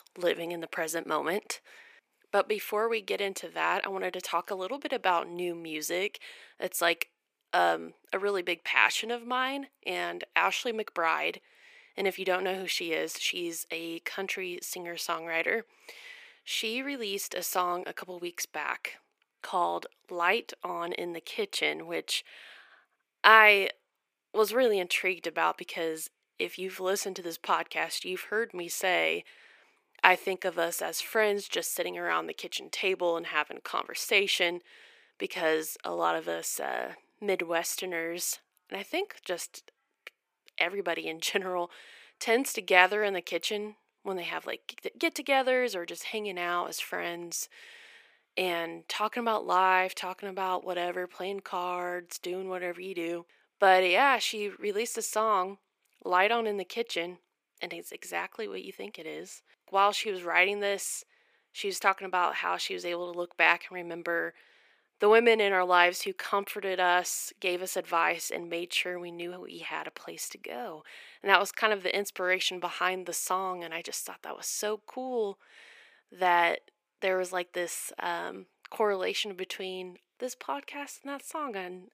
living in the present moment. But before we get into that, I wanted to talk a little bit about new music. It's like um, a really big passion of mine and Ashley McBride. And if you don't know who she is, she's a country singer songwriter. She released a song a couple weeks back called Light On in the Kitchen, which I was really intrigued about because if you've listened to this podcast, you've heard me say, I think of us as friends just sitting around the kitchen table and having a conversation because a lot of us, uh, Midwesterners, and I think just everybody in general tends to gather in the kitchen when they have like get togethers or just hanging out as friends and talking about life, talking about whatever, playing cards, doing whatever you do. But yeah, she released a song, Light on in the Kitchen, and it's exactly what you think it is. While she was writing this, she was talking about how she was able to look back and remember the women in our lives who comforted us gave us advice and made sure we knew we had a place to go and that was kind of the inspiration behind the song and i just thought that was so cool that there was like this um, correlation between this podcast and that song and,